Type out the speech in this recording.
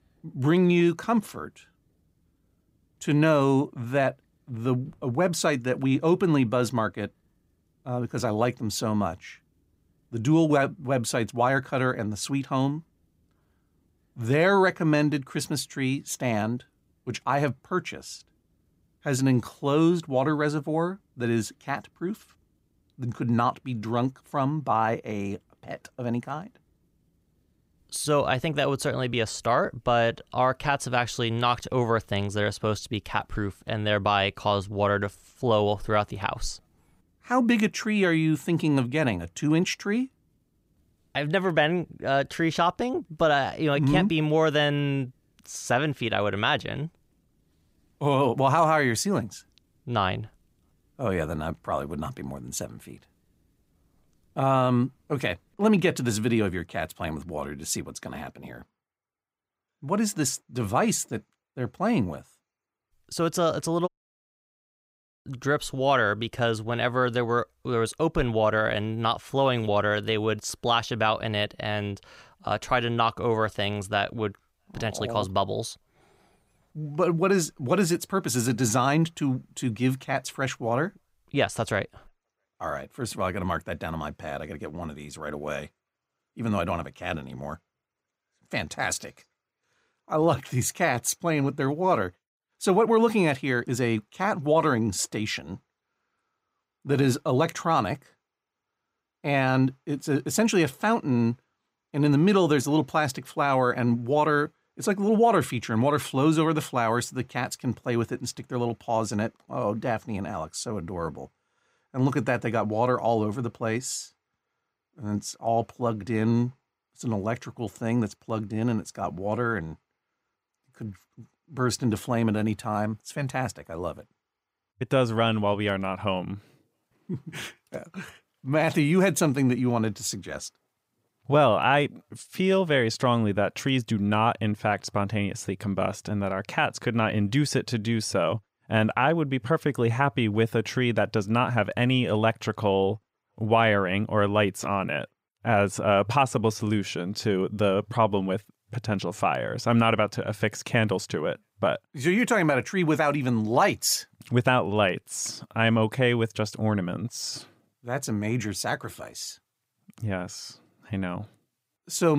bring you comfort to know that the a website that we openly buzz market, uh, because I like them so much? The dual web websites Wirecutter and The Sweet Home. Their recommended Christmas tree stand, which I have purchased, has an enclosed water reservoir that is cat proof that could not be drunk from by a pet of any kind. So I think that would certainly be a start, but our cats have actually knocked over things that are supposed to be cat proof and thereby cause water to flow throughout the house. How big a tree are you thinking of getting? A two-inch tree? I've never been uh, tree shopping, but I, you know it can't mm-hmm. be more than seven feet, I would imagine. Oh well, how high are your ceilings? Nine. Oh yeah, then I probably would not be more than seven feet. Um, okay, let me get to this video of your cats playing with water to see what's going to happen here. What is this device that they're playing with? So, it's a, it's a little drips water because whenever there, were, there was open water and not flowing water, they would splash about in it and uh, try to knock over things that would potentially oh. cause bubbles. But what is, what is its purpose? Is it designed to, to give cats fresh water? Yes, that's right. All right, first of all, i got to mark that down on my pad. i got to get one of these right away, even though I don't have a cat anymore. Fantastic. I like these cats playing with their water. So, what we're looking at here is a cat watering station that is electronic. And it's a, essentially a fountain. And in the middle, there's a little plastic flower and water. It's like a little water feature. And water flows over the flower so the cats can play with it and stick their little paws in it. Oh, Daphne and Alex, so adorable. And look at that. They got water all over the place. And it's all plugged in. It's an electrical thing that's plugged in and it's got water and. Could burst into flame at any time. It's fantastic. I love it. It does run while we are not home. Matthew, you had something that you wanted to suggest. Well, I feel very strongly that trees do not, in fact, spontaneously combust and that our cats could not induce it to do so. And I would be perfectly happy with a tree that does not have any electrical wiring or lights on it as a possible solution to the problem with. Potential fires. I'm not about to affix candles to it, but. So you're talking about a tree without even lights? Without lights. I'm okay with just ornaments. That's a major sacrifice. Yes, I know. So,